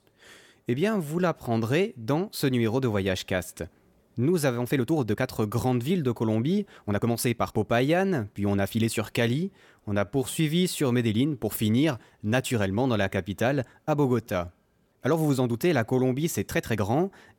Eh bien, vous l'apprendrez dans ce numéro de Voyage Cast. Nous avons fait le tour de quatre grandes villes de Colombie. On a commencé par Popayan, puis on a filé sur Cali. On a poursuivi sur Medellín pour finir naturellement dans la capitale, à Bogota. Alors vous vous en doutez, la Colombie c'est très très grand.